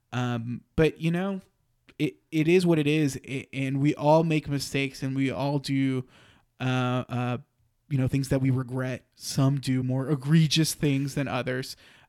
but you know it it is what it is it, and we all make mistakes and we all do uh uh you know things that we regret some do more egregious things than others